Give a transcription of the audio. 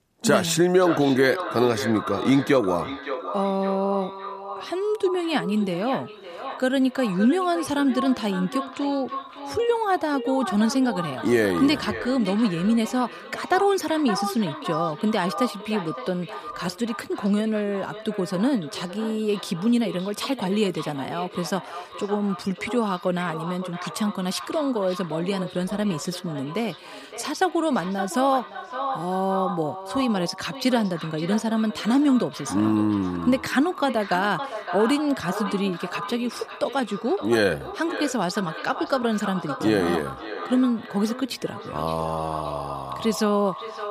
자 실명공개 가능하십니까? 인격왕. 어... 한두 명이 아닌데요. 그러니까 유명한 사람들은 다 인격도... 훌륭하다고 저는 생각을 해요. 예, 예. 근데 가끔 너무 예민해서 까다로운 사람이 있을 수는 있죠. 근데 아시다시피, 어떤 가수들이 큰 공연을 앞두고서는 자기의 기분이나 이런 걸잘 관리해야 되잖아요. 그래서 조금 불필요하거나, 아니면 좀 귀찮거나, 시끄러운 거에서 멀리하는 그런 사람이 있을 수는 있는데, 사석으로 만나서. 어, 뭐, 소위 말해서 갑질을 한다든가 이런 사람은 단한 명도 없었어요. 음... 근데 간혹 가다가 어린 가수들이 이렇게 갑자기 훅 떠가지고 예. 한국에서 와서 막까불까불하는 사람들 있잖아요. 예, 예. 그러면 거기서 끝이더라고요. 아... 그래서